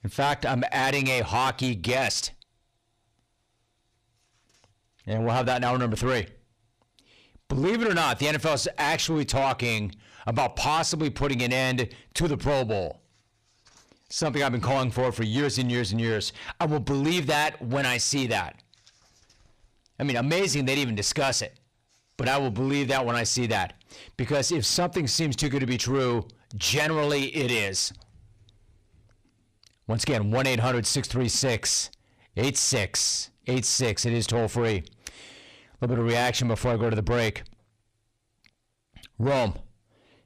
In fact, I'm adding a hockey guest. And we'll have that in hour number three. Believe it or not, the NFL is actually talking about possibly putting an end to the Pro Bowl. Something I've been calling for for years and years and years. I will believe that when I see that. I mean, amazing they'd even discuss it. But I will believe that when I see that. Because if something seems too good to be true, generally it is. Once again, 1-800-636-8686. It is toll free. A little bit of reaction before I go to the break. Rome,